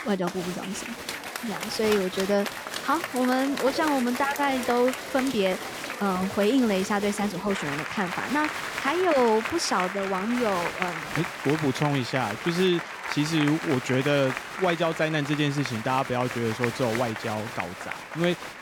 外交部部长是谁？呀、yeah,，所以我觉得好，我们我想我们大概都分别。嗯，回应了一下对三组候选人的看法。那还有不少的网友，嗯，哎，给我补充一下，就是其实我觉得。外交灾难这件事情，大家不要觉得说只有外交搞砸，因为